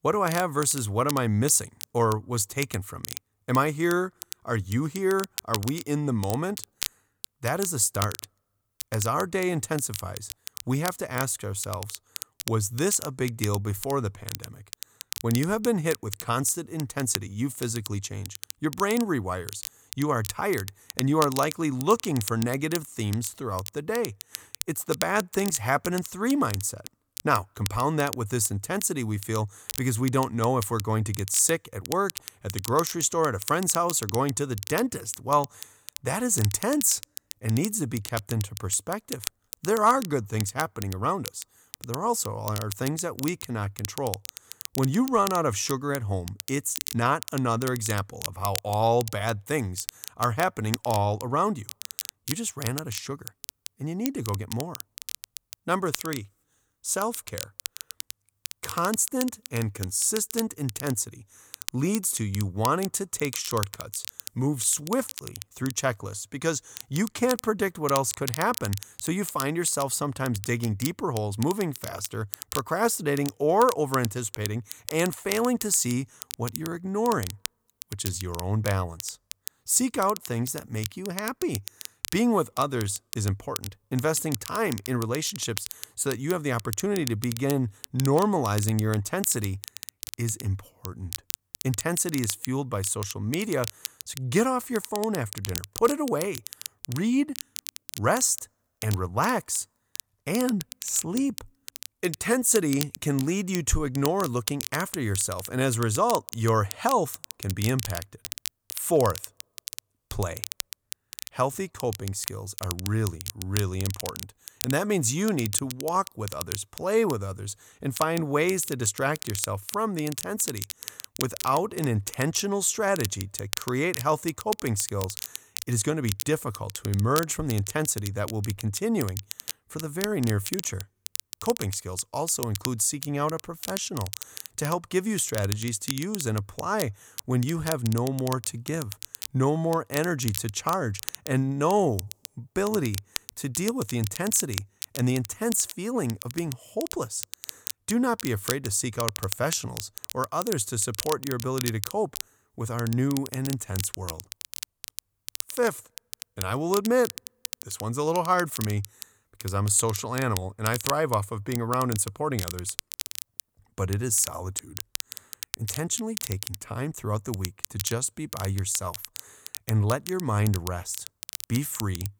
What do I have versus what am I missing or was taken from me? Am I here? Are you here? Are we in the moment? That is a start. As our day intensifies, we have to ask ourselves Was this a big deal before the pandemic? When you have been hit with constant intensity, you physically change. Your brain rewires. You are tired and you are likely looking for negative themes throughout the day. It's the bad things happen in three mindset. Now, compound that with this intensity we feel because we don't know if we're going to get sick at work, at the grocery store, at a friend's house, or going to the dentist. Well, that is intense and needs to be kept into perspective there are good things happening around us but there also are things that we cannot control when you run out of sugar at home it's not another example of how all bad things are happening all around you you just ran out of sugar and you need to go get more number three self care constant and consistent intensity Leads to you wanting to take shortcuts, move swiftly through checklists, because you can't predict what else could happen. So you find yourself sometimes digging deeper holes, moving faster, procrastinating or over anticipating, and failing to see what you're ignoring, which is your own balance. Seek out things that make you happy. Being with others is important. Investing time in relationships so that you have the opportunity to begin normalizing your intensity is important. Intensity is fueled by social media. So get off your phone after dinner. Put it away. Read, rest, and relax, and sleep. Intensity can lead you to ignore looking after yourself. And as a result, your health can be impacted. Fourth, play. Healthy coping skills are really, really important. And that means you need to walk with others, play with others, and find ways to distract yourself from the intensity. Without an intentional strategy to create healthy coping skills, it is going to be difficult to emerge from the intensity that will be continuing for the very near future. Coping skills also include seeking out a professional to help give you strategies to use and apply when you have no more to give, no more energy to charge, and no ability to deal with the intensity and the intense feeling of being hopeless. Do not be afraid to seek out professionals or others to support your ability to cope with our new and intense world. Fifth, and I will admit this one's a little hard for me because I'm a social animal and I thrive off of being around and supporting others, but it is solitude. Intentionally taking time throughout the week to just be by yourself and let your mind rest, be free,